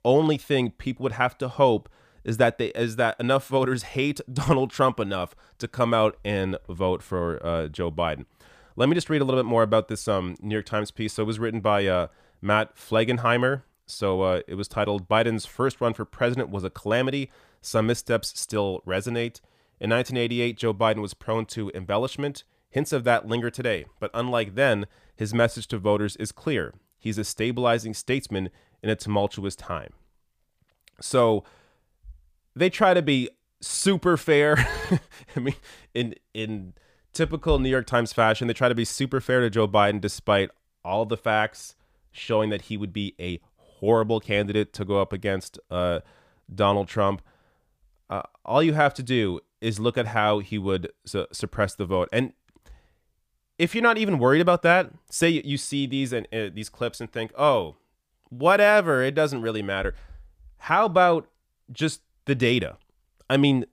only thing people would have to hope is that, they, is that enough voters hate Donald Trump enough to come out and vote for uh, Joe Biden? Let me just read a little bit more about this um, New York Times piece. So it was written by uh, Matt Flaggenheimer. So uh, it was titled, Biden's first run for president was a calamity. Some missteps still resonate. In 1988, Joe Biden was prone to embellishment. Hints of that linger today. But unlike then, his message to voters is clear he's a stabilizing statesman in a tumultuous time. So. They try to be super fair. I mean, in in typical New York Times fashion, they try to be super fair to Joe Biden, despite all the facts showing that he would be a horrible candidate to go up against uh, Donald Trump. Uh, all you have to do is look at how he would su- suppress the vote, and if you're not even worried about that, say you see these and these clips and think, "Oh, whatever, it doesn't really matter." How about just the data. I mean,